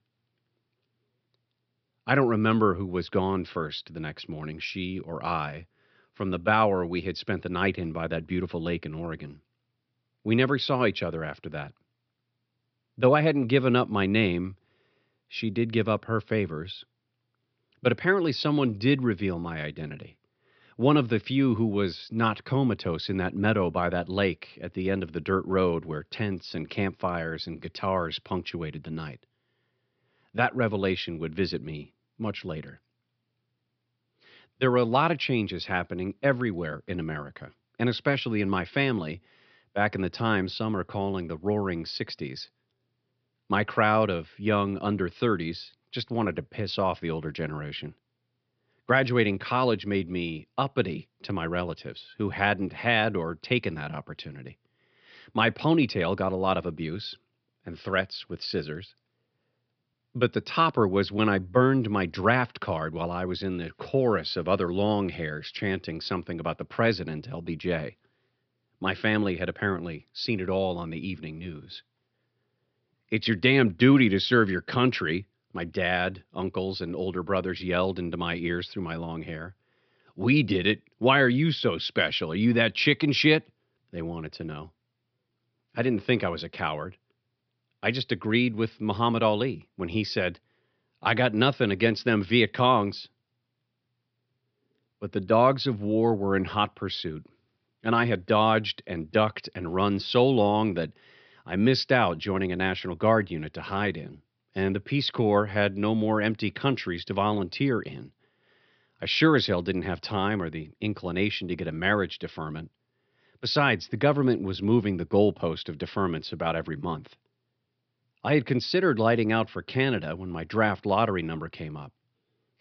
I don't remember who was gone first the next morning, she or I, from the bower we had spent the night in by that beautiful lake in Oregon. We never saw each other after that. Though I hadn't given up my name, she did give up her favors. But apparently, someone did reveal my identity. One of the few who was not comatose in that meadow by that lake at the end of the dirt road where tents and campfires and guitars punctuated the night. That revelation would visit me much later. There were a lot of changes happening everywhere in America, and especially in my family, back in the time some are calling the roaring 60s. My crowd of young under 30s just wanted to piss off the older generation. Graduating college made me uppity to my relatives who hadn't had or taken that opportunity. My ponytail got a lot of abuse and threats with scissors. But the topper was when I burned my draft card while I was in the chorus of other long hairs chanting something about the president, LBJ. My family had apparently seen it all on the evening news. It's your damn duty to serve your country my dad, uncles and older brothers yelled into my ears through my long hair. "we did it! why are you so special? are you that chicken shit?" they wanted to know. i didn't think i was a coward. i just agreed with muhammad ali when he said, "i got nothing against them viet cong's." but the dogs of war were in hot pursuit and i had dodged and ducked and run so long that i missed out joining a national guard unit to hide in. And the Peace Corps had no more empty countries to volunteer in. I sure as hell didn't have time or the inclination to get a marriage deferment. Besides, the government was moving the goalpost of deferments about every month. I had considered lighting out for Canada when my draft lottery number came up,